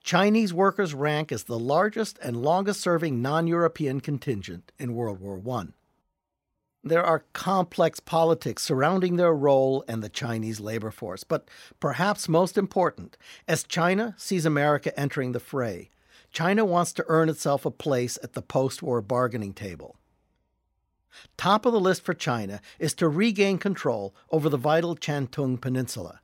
Chinese workers rank as the largest and longest serving non European contingent in World War I. There are complex politics surrounding their role and the Chinese labor force, but perhaps most important, as China sees America entering the fray, China wants to earn itself a place at the post war bargaining table. Top of the list for China is to regain control over the vital Chantung Peninsula,